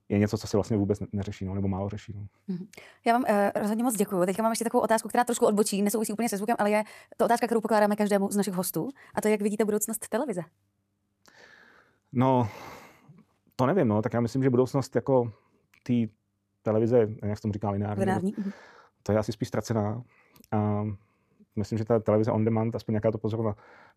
je něco, co se vlastně vůbec neřeší no, nebo málo řeší. No. Já vám uh, rozhodně moc děkuji. Teďka mám ještě takovou otázku, která trošku odbočí, nesouvisí úplně se zvukem, ale je. To otázka, kterou pokládáme každému z našich hostů. A to je, jak vidíte budoucnost televize? No, to nevím. No, tak já myslím, že budoucnost, jako té televize, jak se tomu říká, lineární, lineární? Nebo, to je asi spíš ztracená. A myslím, že ta televize on demand, aspoň nějaká to pozorujá.